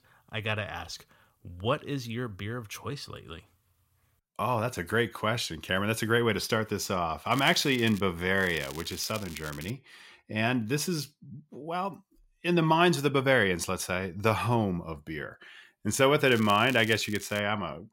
i gotta ask, what is your beer of choice lately? Oh, that's a great question, Cameron. That's a great way to start this off. I'm actually in Bavaria, which is southern Germany, and this is well in the minds of the Bavarians. Let's say the home of beer, and so with that in mind, I guess you could say I'm a